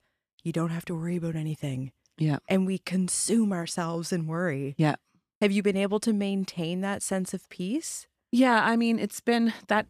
you don't have to worry about anything. Yeah. And we consume ourselves in worry. Yeah. Have you been able to maintain that sense of peace? yeah i mean it's been that